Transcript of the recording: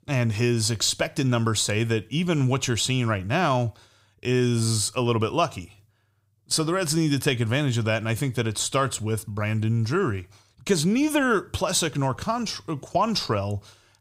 and his expected numbers say that even what you're seeing right now is a little bit lucky so the Reds need to take advantage of that. And I think that it starts with Brandon Drury because neither Plesik nor Quantrell